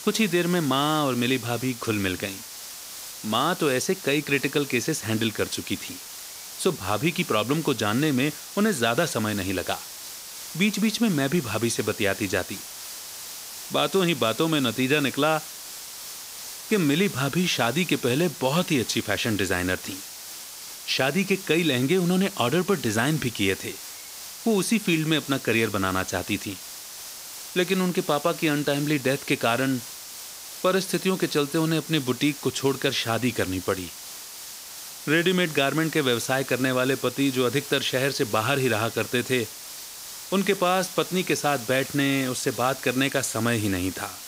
कुछ ही देर में माँ और मिली भाभी घुल मिल गई माँ तो ऐसे कई क्रिटिकल केसेस हैंडल कर चुकी थीं सो भाभी की प्रॉब्लम को जानने में उन्हें ज्यादा समय नहीं लगा बीच बीच में मैं भी भाभी से बतियाती जाती बातों ही बातों में नतीजा निकला के मिली भाभी शादी के पहले बहुत ही अच्छी फैशन डिजाइनर थी शादी के कई लहंगे उन्होंने ऑर्डर पर डिजाइन भी किए थे वो उसी फील्ड में अपना करियर बनाना चाहती थी लेकिन उनके पापा की अनटाइमली डेथ के कारण परिस्थितियों के चलते उन्हें अपने बुटीक को छोड़कर शादी करनी पड़ी रेडीमेड गारमेंट के व्यवसाय करने वाले पति जो अधिकतर शहर से बाहर ही रहा करते थे उनके पास पत्नी के साथ बैठने उससे बात करने का समय ही नहीं था